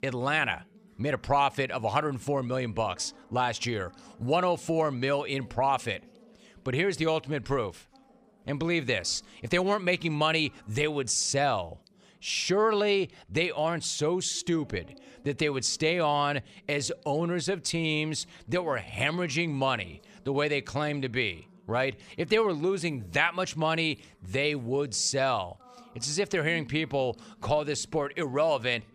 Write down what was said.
Atlanta made a profit of 104 million bucks last year, 104 mil in profit. But here's the ultimate proof. And believe this if they weren't making money, they would sell. Surely they aren't so stupid that they would stay on as owners of teams that were hemorrhaging money the way they claim to be, right? If they were losing that much money, they would sell. It's as if they're hearing people call this sport irrelevant,